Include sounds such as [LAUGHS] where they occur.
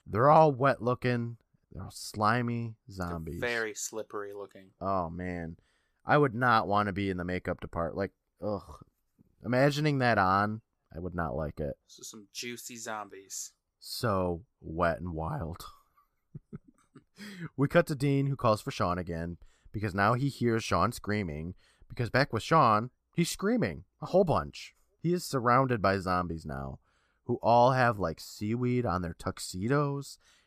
They're all wet looking, they're all slimy zombies. They're very slippery looking. Oh, man. I would not want to be in the makeup department. Like, ugh. Imagining that on, I would not like it. So some juicy zombies. So, wet and wild, [LAUGHS] we cut to Dean, who calls for Sean again, because now he hears Sean screaming, because back with Sean, he's screaming a whole bunch. He is surrounded by zombies now, who all have like seaweed on their tuxedos